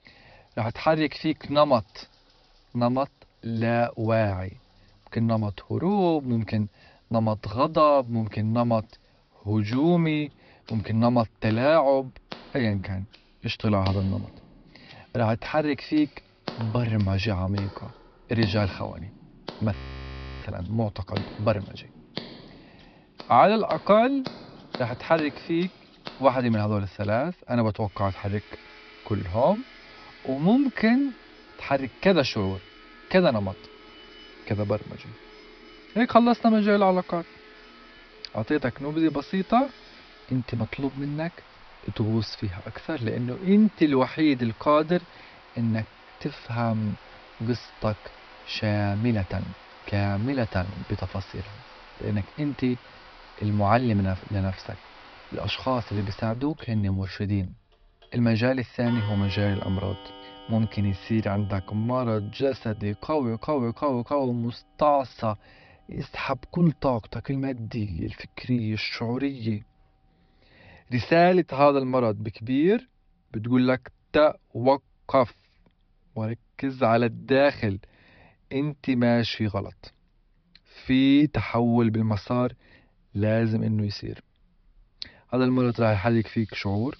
رح تحرك فيك نمط نمط لا واعي. ممكن نمط هروب، ممكن نمط غضب، ممكن نمط هجومي ممكن نمط تلاعب ايا كان طلع هذا النمط راح تحرك فيك برمجه عميقه رجال خواني مثلا معتقد برمجي على الاقل راح تحرك فيك واحده من هذول الثلاث انا بتوقع تحرك كلهم وممكن تحرك كذا شعور كذا نمط كذا برمجه هيك خلصنا من جاي العلاقات اعطيتك نبذه بسيطة انت مطلوب منك تغوص فيها اكثر لانه انت الوحيد القادر انك تفهم قصتك شاملة كاملة بتفاصيلها لانك انت المعلم لنفسك الاشخاص اللي بيساعدوك هني مرشدين المجال الثاني هو مجال الامراض ممكن يصير عندك مرض جسدي قوي قوي قوي قوي, قوي مستعصى يسحب كل طاقتك المادية الفكرية الشعورية رسالة هذا المرض بكبير بتقول لك توقف وركز على الداخل انت ماشي غلط في تحول بالمسار لازم انه يصير هذا المرض راح يحرك فيك شعور